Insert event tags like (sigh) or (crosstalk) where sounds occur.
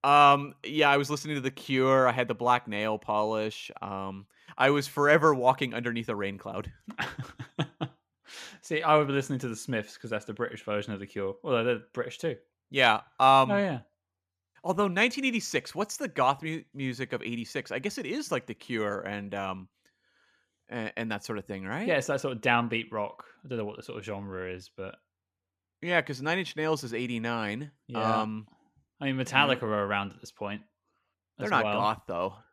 Um, yeah, I was listening to the Cure. I had the black nail polish. Um, I was forever walking underneath a rain cloud. (laughs) See, I would be listening to the Smiths because that's the British version of The Cure. Although they're British too. Yeah. Um, oh, yeah. Although 1986, what's the goth mu- music of 86? I guess it is like The Cure and, um, and and that sort of thing, right? Yeah, it's that sort of downbeat rock. I don't know what the sort of genre is, but. Yeah, because Nine Inch Nails is 89. Yeah. Um, I mean, Metallica you were know, around at this point. They're not well. goth, though.